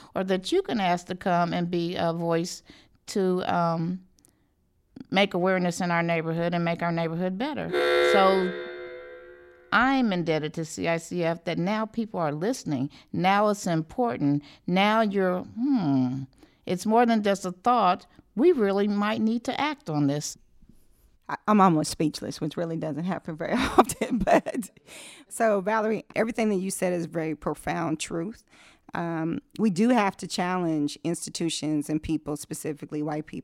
or that you can ask to come and be a voice to um, make awareness in our neighborhood and make our neighborhood better so I'm indebted to c i c f that now people are listening now it's important. now you're hmm, it's more than just a thought. We really might need to act on this. I'm almost speechless, which really doesn't happen very often, but so Valerie, everything that you said is very profound truth. Um, we do have to challenge institutions and people, specifically white